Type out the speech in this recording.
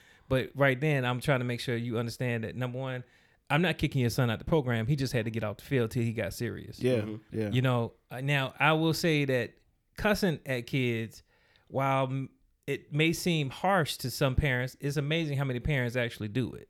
But right then, I'm trying to make sure you understand that number one, I'm not kicking your son out the program. He just had to get off the field till he got serious. Yeah, mm-hmm, yeah. You know, now I will say that cussing at kids, while it may seem harsh to some parents, it's amazing how many parents actually do it.